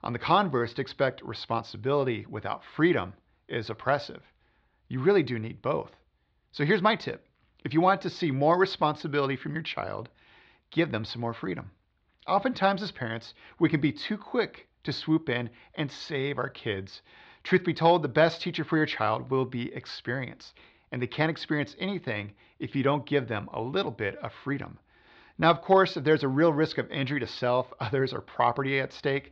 On the converse, to expect responsibility without freedom is oppressive. You really do need both. So here's my tip if you want to see more responsibility from your child, give them some more freedom. Oftentimes, as parents, we can be too quick to swoop in and save our kids. Truth be told, the best teacher for your child will be experience, and they can't experience anything if you don't give them a little bit of freedom. Now, of course, if there's a real risk of injury to self, others, or property at stake,